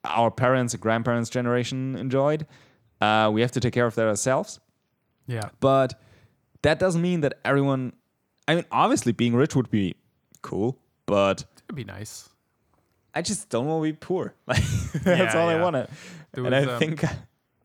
our parents and grandparents generation enjoyed uh, we have to take care of that ourselves yeah but that doesn't mean that everyone i mean obviously being rich would be cool but. it would be nice i just don't want to be poor like that's yeah, all yeah. i want wanted Do and with, i um, think. I,